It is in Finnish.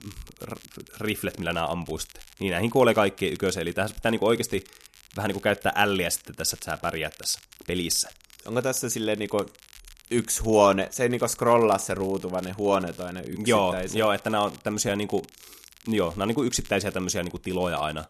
riflet, millä nämä ampuu sitten. Niin näihin kuolee kaikki yköisiä. Eli tässä pitää niinku oikeasti vähän niinku käyttää älliä sitten tässä, että sä pärjää tässä pelissä. Onko tässä silleen niin yksi huone? Se ei niinku scrollaa se ruutu, vaan ne huone tai ne joo, joo, että nämä on tämmöisiä niin joo, nä on niinku yksittäisiä tämmöisiä niin tiloja aina.